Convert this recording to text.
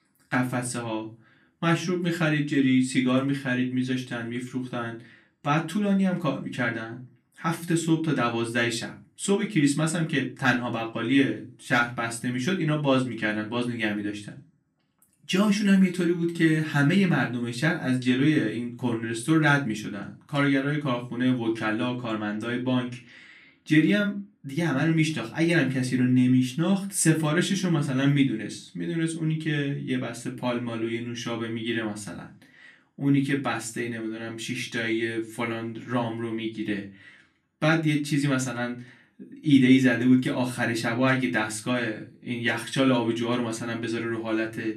قفسه ها مشروب میخرید جری سیگار میخرید میذاشتن میفروختن بعد طولانی هم کار میکردن هفت صبح تا دوازده شب صبح کریسمس هم که تنها بقالی شهر بسته میشد اینا باز میکردن باز نگه می داشتن جاهشون هم یه طوری بود که همه مردم شهر از جلوی این کورنر استور رد میشدن کارگرای کارخونه وکلا کارمندای بانک جری هم دیگه همه رو میشناخت اگر هم کسی رو نمیشناخت سفارشش مثلا میدونست میدونست اونی که یه بسته پالمال و یه نوشابه میگیره مثلا اونی که بسته نمیدونم شیشتایی فلان رام رو میگیره بعد یه چیزی مثلا ایده ای زده بود که آخر شبا اگه دستگاه این یخچال آبجوها رو مثلا بذاره رو حالت